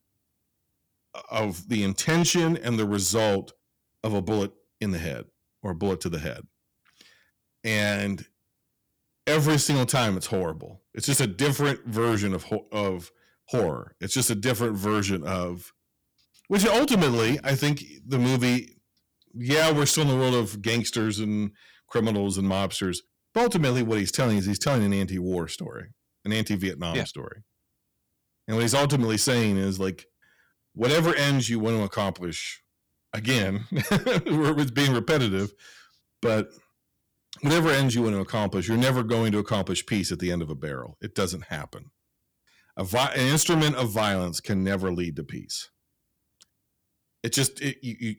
of the intention and the result of a bullet in the head or a bullet to the head. And every single time it's horrible. It's just a different version of, ho- of horror. It's just a different version of, which ultimately I think the movie, yeah, we're still in the world of gangsters and criminals and mobsters. But ultimately, what he's telling is he's telling an anti war story, an anti Vietnam yeah. story. And what he's ultimately saying is, like, whatever ends you want to accomplish, again, we're being repetitive, but whatever ends you want to accomplish, you're never going to accomplish peace at the end of a barrel. It doesn't happen. A vi- an instrument of violence can never lead to peace. It's just it, you,